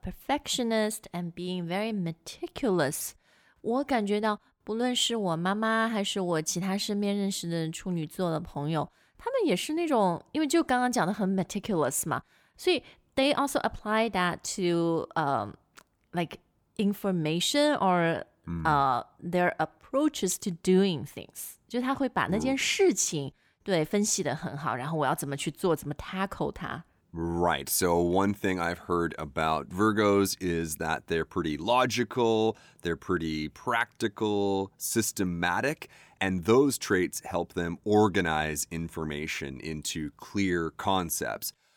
perfectionist and being very meticulous. they also apply that, to um, like information or uh, their approaches to doing things. Mm. 就他会把那件事情, mm. 然后我要怎么去做, right. So, one thing I've heard about Virgos is that they're pretty logical, they're pretty practical, systematic, and those traits help them organize information into clear concepts.